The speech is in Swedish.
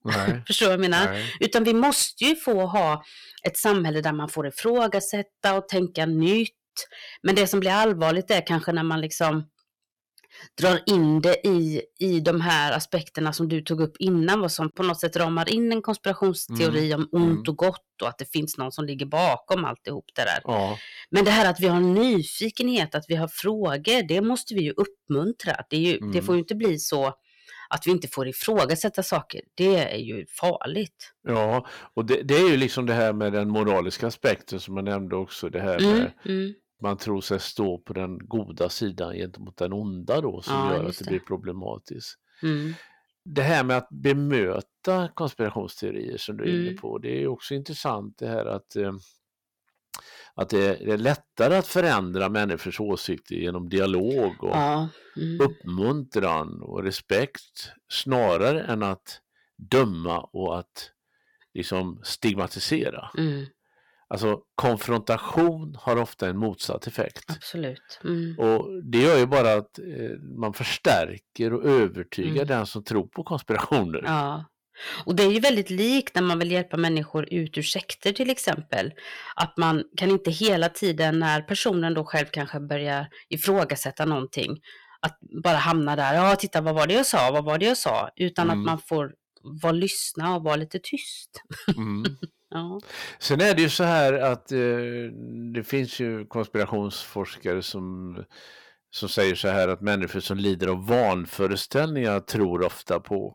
Förstår vad jag menar? Nej. Utan vi måste ju få ha ett samhälle där man får ifrågasätta och tänka nytt. Men det som blir allvarligt är kanske när man liksom drar in det i, i de här aspekterna som du tog upp innan, vad som på något sätt ramar in en konspirationsteori mm. om ont mm. och gott och att det finns någon som ligger bakom alltihop det där. Ja. Men det här att vi har nyfikenhet, att vi har frågor, det måste vi ju uppmuntra. Det, ju, mm. det får ju inte bli så att vi inte får ifrågasätta saker, det är ju farligt. Ja, och det, det är ju liksom det här med den moraliska aspekten som jag nämnde också, det här mm, med att mm. man tror sig stå på den goda sidan gentemot den onda då som Aa, gör att det blir det. problematiskt. Mm. Det här med att bemöta konspirationsteorier som du är mm. inne på, det är också intressant det här att att det är lättare att förändra människors åsikter genom dialog och ja, mm. uppmuntran och respekt snarare än att döma och att liksom, stigmatisera. Mm. Alltså konfrontation har ofta en motsatt effekt. Absolut. Mm. Och det gör ju bara att eh, man förstärker och övertygar mm. den som tror på konspirationer. Ja. Och det är ju väldigt likt när man vill hjälpa människor ut ur sekter till exempel. Att man kan inte hela tiden när personen då själv kanske börjar ifrågasätta någonting, att bara hamna där. Ja, titta vad var det jag sa, vad var det jag sa? Utan mm. att man får vara, lyssna och vara lite tyst. Mm. ja. Sen är det ju så här att eh, det finns ju konspirationsforskare som, som säger så här att människor som lider av vanföreställningar tror ofta på